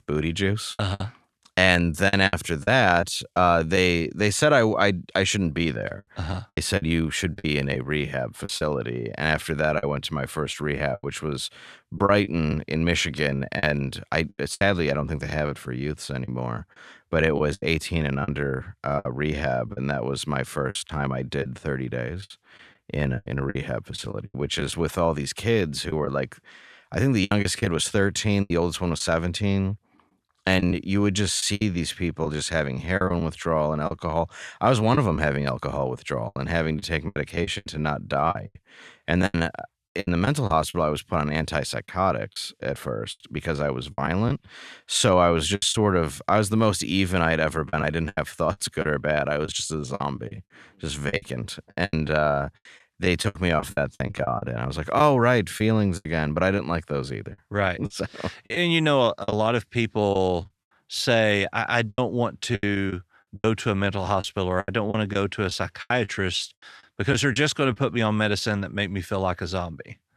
booty juice uh-huh and then after that, uh, they they said I, I, I shouldn't be there. Uh-huh. They said you should be in a rehab facility. And after that, I went to my first rehab, which was Brighton in Michigan. And I, sadly, I don't think they have it for youths anymore, but it was 18 and under uh, rehab. And that was my first time I did 30 days in a, in a rehab facility, which is with all these kids who were like, I think the youngest kid was 13, the oldest one was 17 and you would just see these people just having heroin withdrawal and alcohol i was one of them having alcohol withdrawal and having to take medication to not die and then in the mental hospital i was put on antipsychotics at first because i was violent so i was just sort of i was the most even i'd ever been i didn't have thoughts good or bad i was just a zombie just vacant and uh they took me off that thank god and i was like oh right feelings again but i didn't like those either right so. and you know a lot of people say I, I don't want to go to a mental hospital or i don't want to go to a psychiatrist because they're just going to put me on medicine that make me feel like a zombie